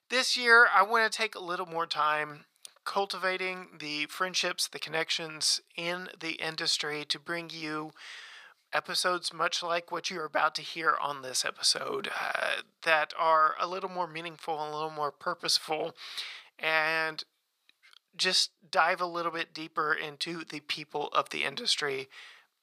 this year I want to take a little more time cultivating the friendships, the connections in the industry to bring you episodes much like what you're about to hear on this episode uh, that are a little more meaningful, and a little more purposeful, and just dive a little bit deeper into the people of the industry